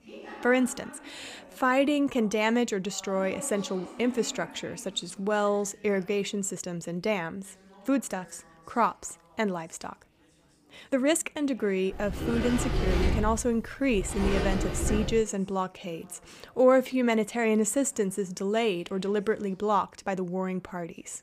For instance, fighting can damage or destroy essential infrastructure such as wells, irrigation systems, and dams, foodstuffs, crops, and livestock. The risk and degree of food insecurity can also increase in the event of sieges and blockades, or if humanitarian assistance is delayed or deliberately blocked by the warring parties.